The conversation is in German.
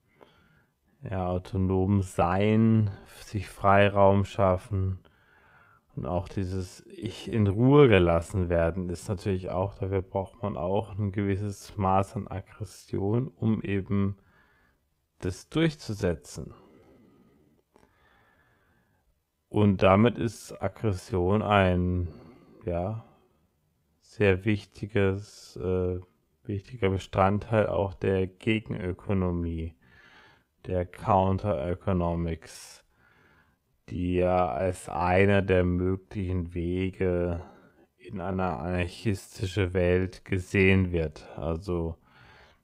ja, autonom Sein, sich Freiraum schaffen und auch dieses Ich in Ruhe gelassen werden ist natürlich auch, dafür braucht man auch ein gewisses Maß an Aggression, um eben das durchzusetzen. Und damit ist Aggression ein ja, sehr wichtiges, äh, wichtiger Bestandteil auch der Gegenökonomie, der Counter-Economics, die ja als einer der möglichen Wege in einer anarchistische Welt gesehen wird. Also